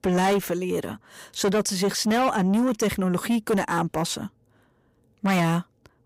blijven leren. Zodat ze zich snel aan nieuwe technologie kunnen aanpassen. Maar ja.